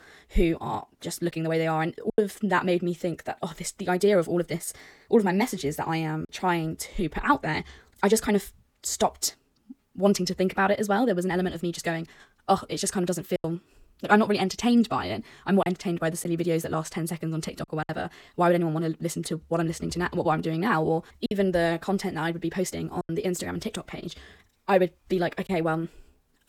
who are just looking the way they are and all of that made me think that oh this the idea of all of this all of my messages that I am trying to put out there I just kind of stopped Wanting to think about it as well. There was an element of me just going, oh, it just kind of doesn't feel like I'm not really entertained by it. I'm more entertained by the silly videos that last 10 seconds on TikTok or whatever. Why would anyone want to listen to what I'm listening to now, what I'm doing now, or even the content that I would be posting on the Instagram and TikTok page? I would be like, okay, well,